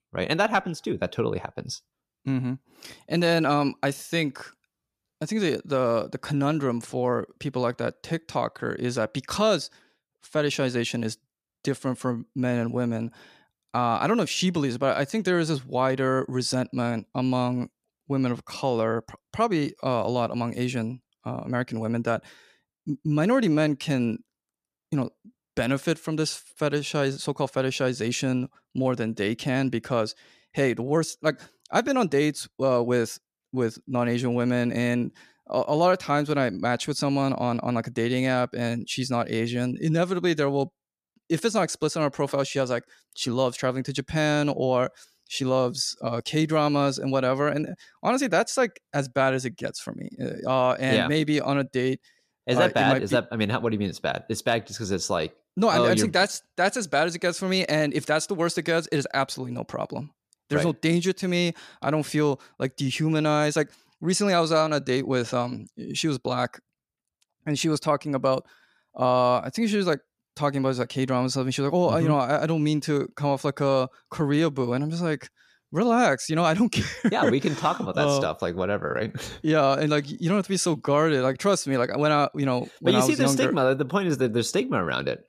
right? And that happens too. That totally happens. Mm-hmm. And then, um, I think, I think the, the the conundrum for people like that TikToker is that because fetishization is different for men and women, uh, I don't know if she believes, but I think there is this wider resentment among women of color, probably uh, a lot among Asian. Uh, american women that minority men can you know benefit from this fetishized so-called fetishization more than they can because hey the worst like i've been on dates uh, with with non-asian women and a, a lot of times when i match with someone on on like a dating app and she's not asian inevitably there will if it's not explicit on her profile she has like she loves traveling to japan or she loves uh k dramas and whatever and honestly that's like as bad as it gets for me uh and yeah. maybe on a date is that uh, bad is that be- i mean how, what do you mean it's bad it's bad just because it's like no oh, I, mean, I think that's that's as bad as it gets for me and if that's the worst it gets it is absolutely no problem there's right. no danger to me i don't feel like dehumanized like recently i was on a date with um she was black and she was talking about uh i think she was like Talking about that K like drama and stuff, and she's like, "Oh, mm-hmm. I, you know, I, I don't mean to come off like a Korea boo," and I'm just like, "Relax, you know, I don't care." Yeah, we can talk about that uh, stuff, like whatever, right? Yeah, and like you don't have to be so guarded. Like, trust me. Like when I, you know, when but you I was see, the stigma. The point is that there's stigma around it,